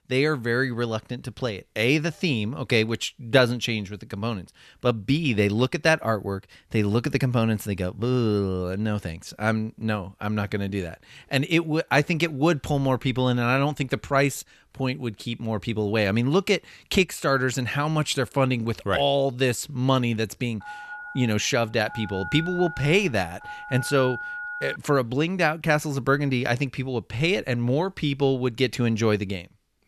they are very reluctant to play it. A, the theme, okay, which doesn't change with the components, but B, they look at that artwork, they look at the components, and they go, no thanks. I'm, no, I'm not going to do that. And it would, I think it would pull more people in, and I don't think the price point would keep more people away. I mean, look at Kickstarters and how much they're funding with right. all this money that's being, you know, shoved at people. People will pay that. And so, for a blinged out Castles of Burgundy, I think people would pay it, and more people would get to enjoy the game.